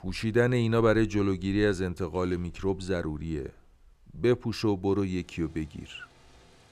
اینا برای جلوگیری از انتقال میکروب ضروریه بپوش و برو یکی و بگیر